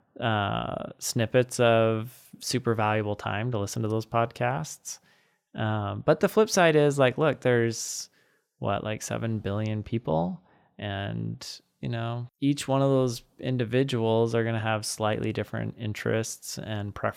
snippets of super valuable time to listen to those podcasts. Um, but the flip side is like look there's what like seven billion people and you know each one of those individuals are going to have slightly different interests and